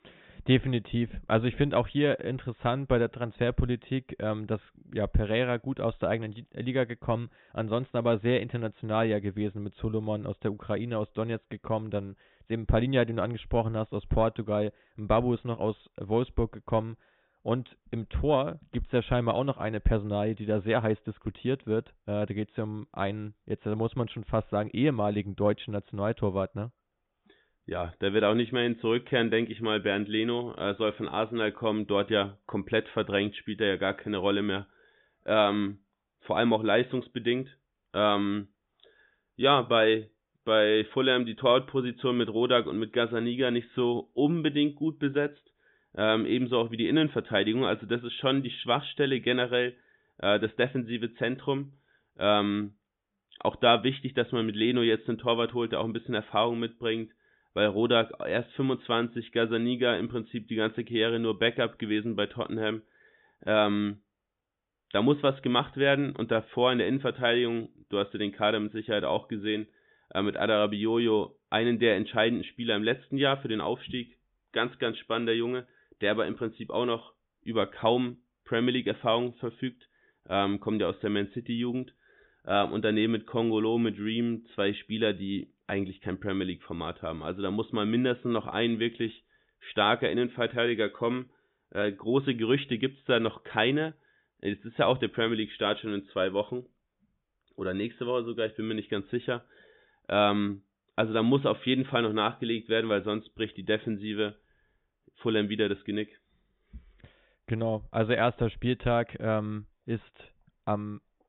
Definitiv. Also ich finde auch hier interessant bei der Transferpolitik, ähm, dass ja Pereira gut aus der eigenen Liga gekommen, ansonsten aber sehr international ja gewesen, mit Solomon aus der Ukraine, aus Donetsk gekommen, dann ist eben Palinha, den du angesprochen hast, aus Portugal, Mbabu ist noch aus Wolfsburg gekommen. Und im Tor gibt es ja scheinbar auch noch eine Personalie, die da sehr heiß diskutiert wird. Äh, da geht es ja um einen, jetzt da muss man schon fast sagen, ehemaligen deutschen Nationaltorwart, ne? Ja, der wird auch nicht mehr hin zurückkehren, denke ich mal. Bernd Leno soll von Arsenal kommen. Dort ja komplett verdrängt, spielt er ja gar keine Rolle mehr. Ähm, vor allem auch leistungsbedingt. Ähm, ja, bei, bei Fulham die Torwartposition mit Rodak und mit Gazaniga nicht so unbedingt gut besetzt. Ähm, ebenso auch wie die Innenverteidigung. Also das ist schon die Schwachstelle generell, äh, das defensive Zentrum. Ähm, auch da wichtig, dass man mit Leno jetzt den Torwart holt, der auch ein bisschen Erfahrung mitbringt. Weil Rodak erst 25, Gasaniga im Prinzip die ganze Karriere nur Backup gewesen bei Tottenham. Ähm, da muss was gemacht werden. Und davor in der Innenverteidigung, du hast ja den Kader mit Sicherheit auch gesehen, äh, mit Adarabioyo, einen der entscheidenden Spieler im letzten Jahr für den Aufstieg. Ganz, ganz spannender Junge, der aber im Prinzip auch noch über kaum Premier League-Erfahrung verfügt. Ähm, kommt ja aus der Man City-Jugend. Ähm, und daneben mit Kongolo, mit Dream, zwei Spieler, die eigentlich kein Premier-League-Format haben. Also da muss mal mindestens noch ein wirklich starker Innenverteidiger kommen. Äh, große Gerüchte gibt es da noch keine. Jetzt ist ja auch der Premier-League-Start schon in zwei Wochen. Oder nächste Woche sogar, ich bin mir nicht ganz sicher. Ähm, also da muss auf jeden Fall noch nachgelegt werden, weil sonst bricht die Defensive Fulham wieder das Genick. Genau, also erster Spieltag ähm, ist am